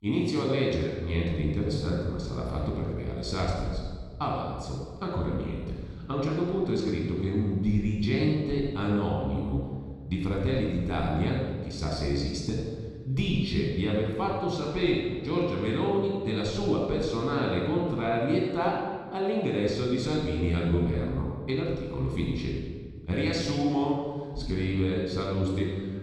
Inizio a leggere, niente di interessante, ma sarà fatto per creare suspense. Avanzo, ancora niente. A un certo punto è scritto che un dirigente anonimo di Fratelli d'Italia, chissà se esiste, Dice di aver fatto sapere a Giorgia Meloni della sua personale contrarietà all'ingresso di Salvini al governo. E l'articolo finisce lì. Riassumo, scrive Sallusti.